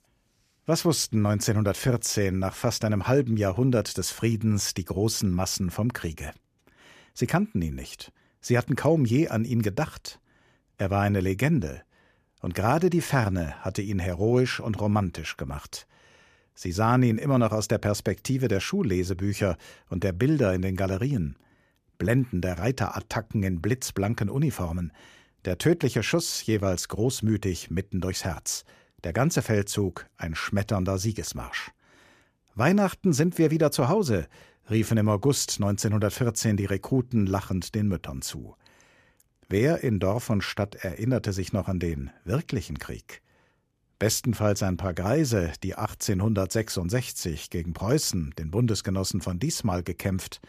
Was wussten 1914 nach fast einem halben Jahrhundert des Friedens die großen Massen vom Kriege? Sie kannten ihn nicht. Sie hatten kaum je an ihn gedacht. Er war eine Legende. Und gerade die Ferne hatte ihn heroisch und romantisch gemacht. Sie sahen ihn immer noch aus der Perspektive der Schullesebücher und der Bilder in den Galerien. Blendende Reiterattacken in blitzblanken Uniformen, der tödliche Schuss jeweils großmütig mitten durchs Herz, der ganze Feldzug ein schmetternder Siegesmarsch. Weihnachten sind wir wieder zu Hause riefen im August 1914 die Rekruten lachend den Müttern zu. Wer in Dorf und Stadt erinnerte sich noch an den wirklichen Krieg? Bestenfalls ein paar Greise, die 1866 gegen Preußen, den Bundesgenossen von diesmal gekämpft,